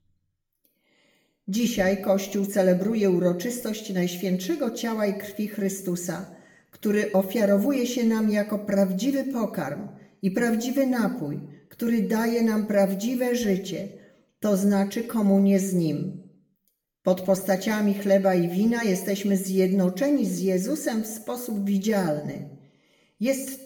Dzisiaj Kościół celebruje uroczystość najświętszego ciała i krwi Chrystusa, który ofiarowuje się nam jako prawdziwy pokarm i prawdziwy napój, który daje nam prawdziwe życie, to znaczy komunie z Nim. Pod postaciami chleba i wina jesteśmy zjednoczeni z Jezusem w sposób widzialny. Jest